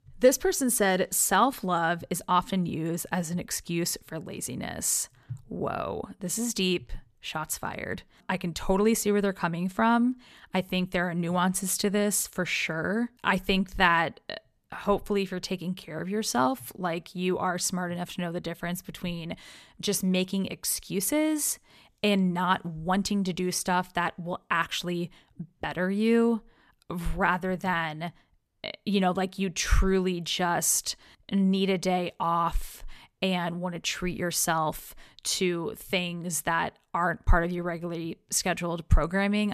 This person said self-love is often used as an excuse for laziness. Whoa, this is deep. Shots fired. I can totally see where they're coming from. I think there are nuances to this for sure. I think that hopefully, if you're taking care of yourself, like you are smart enough to know the difference between just making excuses and not wanting to do stuff that will actually better you rather than, you know, like you truly just need a day off. And want to treat yourself to things that aren't part of your regularly scheduled programming.